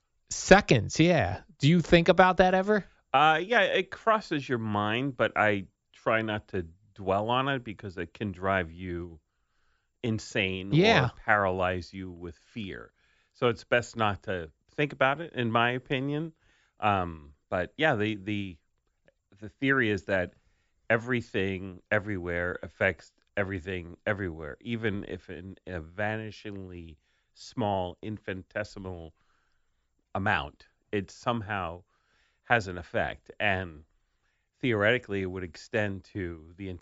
Seconds, yeah. Do you think about that ever? Uh, yeah it crosses your mind but i try not to dwell on it because it can drive you insane yeah. or paralyze you with fear so it's best not to think about it in my opinion um, but yeah the, the, the theory is that everything everywhere affects everything everywhere even if in a vanishingly small infinitesimal amount it's somehow has an effect, and theoretically, it would extend to the